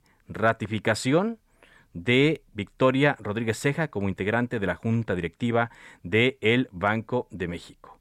ratificación de Victoria Rodríguez Ceja, como integrante de la Junta Directiva del de Banco de México.